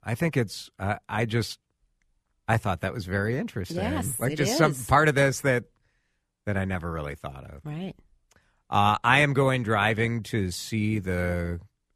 I think it's uh, I just I thought that was very interesting. Yes, like it just is. some part of this that that I never really thought of. Right. Uh, I am going driving to see the